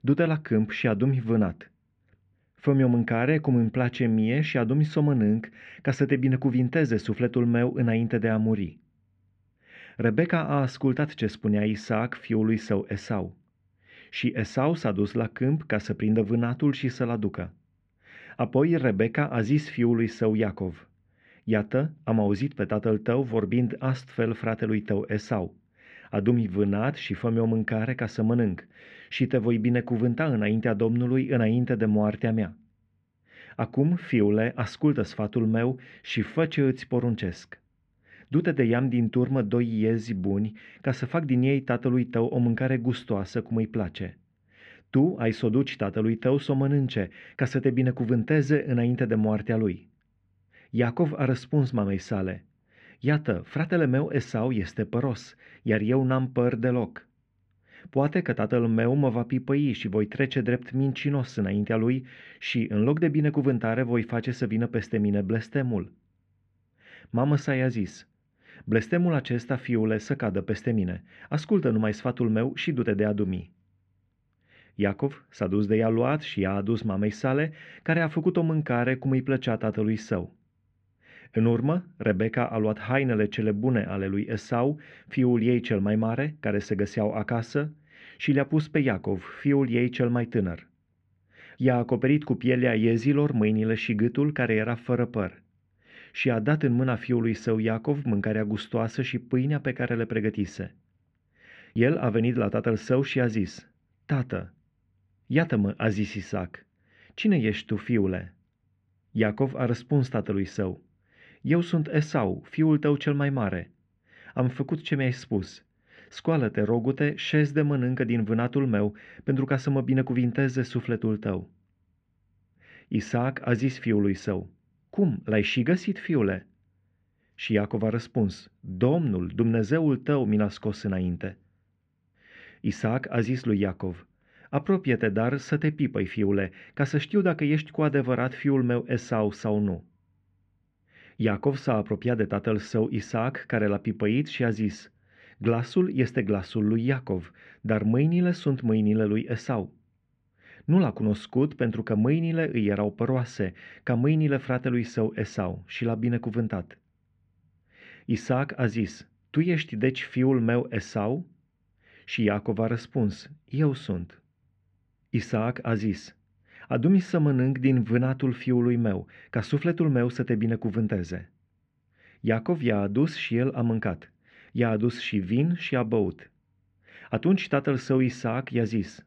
du-te la câmp și adu-mi vânat, Fă-mi o mâncare cum îmi place mie și să o mănânc ca să te binecuvinteze sufletul meu înainte de a muri. Rebecca a ascultat ce spunea Isaac fiului său Esau. Și Esau s-a dus la câmp ca să prindă vânatul și să-l aducă. Apoi Rebecca a zis fiului său Iacov, Iată, am auzit pe tatăl tău vorbind astfel fratelui tău Esau. A mi vânat și fă o mâncare ca să mănânc, și te voi binecuvânta înaintea Domnului, înainte de moartea mea. Acum, fiule, ascultă sfatul meu și fă ce îți poruncesc. Du-te de iam din turmă doi iezi buni ca să fac din ei tatălui tău o mâncare gustoasă cum îi place. Tu ai să o duci tatălui tău să o mănânce ca să te binecuvânteze înainte de moartea lui. Iacov a răspuns mamei sale. Iată, fratele meu Esau este păros, iar eu n-am păr deloc. Poate că tatăl meu mă va pipăi și voi trece drept mincinos înaintea lui și, în loc de binecuvântare, voi face să vină peste mine blestemul. Mama sa i-a zis, blestemul acesta, fiule, să cadă peste mine, ascultă numai sfatul meu și dute te de a dumi. Iacov s-a dus de ea luat și a adus mamei sale, care a făcut o mâncare cum îi plăcea tatălui său. În urmă, Rebecca a luat hainele cele bune ale lui Esau, fiul ei cel mai mare, care se găseau acasă, și le-a pus pe Iacov, fiul ei cel mai tânăr. i a acoperit cu pielea iezilor, mâinile și gâtul, care era fără păr, și a dat în mâna fiului său Iacov mâncarea gustoasă și pâinea pe care le pregătise. El a venit la tatăl său și a zis, Tată, iată-mă, a zis Isac, cine ești tu, fiule? Iacov a răspuns tatălui său, eu sunt Esau, fiul tău cel mai mare. Am făcut ce mi-ai spus. Scoală-te, rogute, șez de mănâncă din vânatul meu, pentru ca să mă binecuvinteze sufletul tău. Isaac a zis fiului său, Cum, l-ai și găsit, fiule? Și Iacov a răspuns, Domnul, Dumnezeul tău, mi-l-a scos înainte. Isaac a zis lui Iacov, Apropiete, te dar să te pipăi, fiule, ca să știu dacă ești cu adevărat fiul meu Esau sau nu. Iacov s-a apropiat de tatăl său Isaac, care l-a pipăit și a zis, Glasul este glasul lui Iacov, dar mâinile sunt mâinile lui Esau. Nu l-a cunoscut pentru că mâinile îi erau păroase, ca mâinile fratelui său Esau, și l-a binecuvântat. Isaac a zis, Tu ești deci fiul meu Esau? Și Iacov a răspuns, Eu sunt. Isaac a zis, Adumi să mănânc din vânatul fiului meu, ca sufletul meu să te binecuvânteze. Iacov i-a adus și el a mâncat. I-a adus și vin și a băut. Atunci tatăl său Isaac i-a zis,